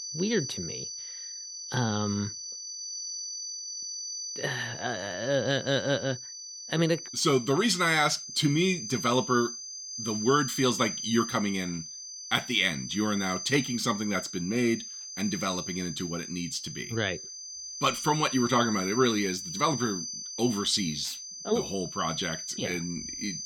weird to me. Um, uh, uh, uh, uh, I mean, it- so the reason I ask to me, developer, the word feels like you're coming in at the end. You are now taking something that's been made and developing it into what it needs to be. Right. But from what you were talking about, it really is the developer oversees the oh, whole project yeah. and it